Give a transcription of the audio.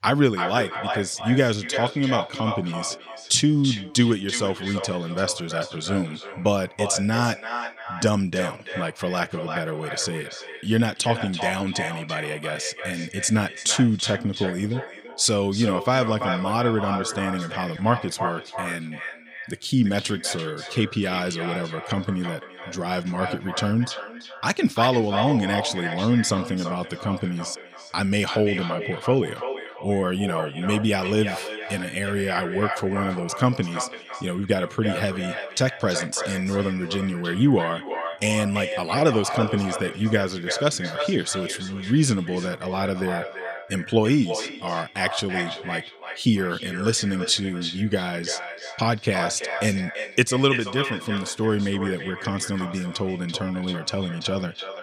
i really like because you guys are talking about companies to do-it-yourself retail investors i presume but it's not dumbed down like for lack of a better way to say it you're not talking down to anybody, I guess, and it's not too technical either. So, you know, if I have like a moderate understanding of how the markets work and the key metrics or KPIs or whatever a company that drive market returns, I can follow along and actually learn something about the companies I may hold in my portfolio. Or, you know, maybe I live in an area, I work for one of those companies. You know, we've got a pretty heavy tech presence in Northern Virginia where you are and like a lot of those companies that you guys are discussing are here so it's reasonable that a lot of their employees are actually like here and listening to you guys podcast and it's a little bit different from the story maybe that we're constantly being told internally or telling each other